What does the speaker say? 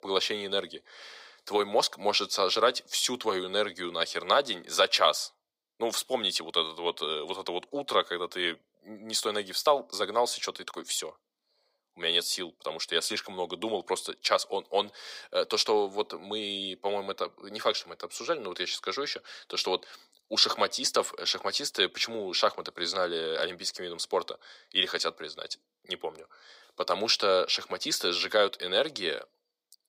поглощение энергии. Твой мозг может сожрать всю твою энергию нахер на день за час. Ну, вспомните вот, этот вот, вот это вот утро, когда ты не с той ноги встал, загнался, что-то, и такой, все. У меня нет сил, потому что я слишком много думал, просто час он, он. То, что вот мы, по-моему, это. Не факт, что мы это обсуждали, но вот я сейчас скажу еще: то, что вот. У шахматистов шахматисты, почему шахматы признали олимпийским видом спорта или хотят признать, не помню. Потому что шахматисты сжигают энергии